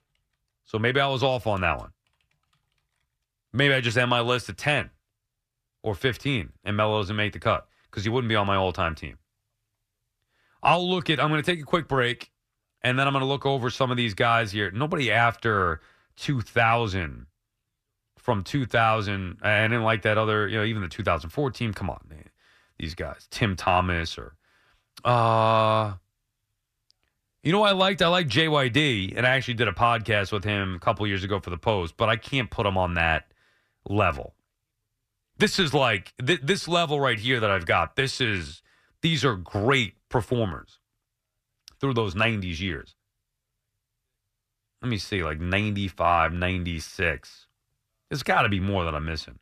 So maybe I was off on that one. Maybe I just end my list at ten or fifteen, and Melo doesn't make the cut because he wouldn't be on my all-time team. I'll look at. I'm going to take a quick break, and then I'm going to look over some of these guys here. Nobody after 2000 from 2000. I didn't like that other. You know, even the 2014, team. Come on, man. These guys, Tim Thomas, or uh, you know, what I liked. I liked Jyd, and I actually did a podcast with him a couple of years ago for the Post. But I can't put him on that level. This is like th- this level right here that I've got. This is these are great. Performers through those '90s years. Let me see, like '95, '96. There's got to be more that I'm missing.